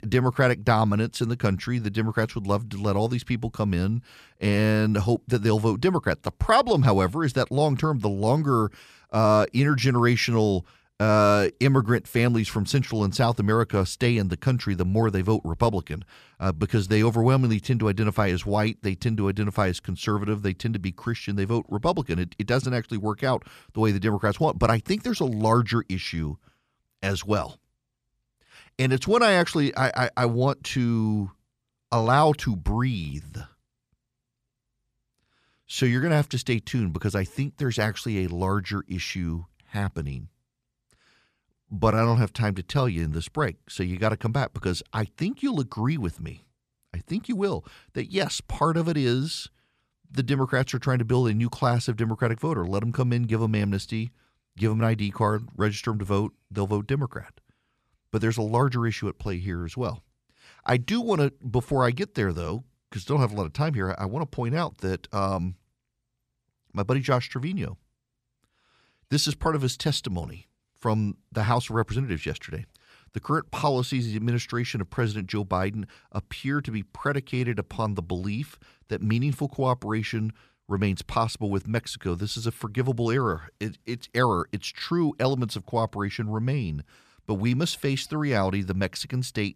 Democratic dominance in the country, the Democrats would love to let all these people come in and hope that they'll vote Democrat. The problem, however, is that long term, the longer. Uh, intergenerational uh, immigrant families from Central and South America stay in the country the more they vote Republican uh, because they overwhelmingly tend to identify as white, they tend to identify as conservative, they tend to be Christian, they vote Republican. It, it doesn't actually work out the way the Democrats want. But I think there's a larger issue as well. And it's one I actually I, I, I want to allow to breathe. So, you're going to have to stay tuned because I think there's actually a larger issue happening. But I don't have time to tell you in this break. So, you got to come back because I think you'll agree with me. I think you will. That, yes, part of it is the Democrats are trying to build a new class of Democratic voter. Let them come in, give them amnesty, give them an ID card, register them to vote. They'll vote Democrat. But there's a larger issue at play here as well. I do want to, before I get there though, because don't have a lot of time here, I want to point out that um, my buddy Josh Trevino, this is part of his testimony from the House of Representatives yesterday. The current policies of the administration of President Joe Biden appear to be predicated upon the belief that meaningful cooperation remains possible with Mexico. This is a forgivable error. It, it's error. It's true elements of cooperation remain. But we must face the reality the Mexican